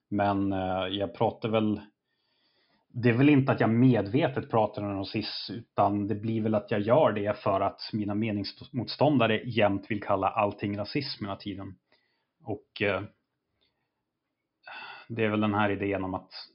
Men eh, jag pratar väl... Det är väl inte att jag medvetet pratar om rasism, utan det blir väl att jag gör det för att mina meningsmotståndare jämt vill kalla allting rasism hela tiden. Och eh, det är väl den här idén om att,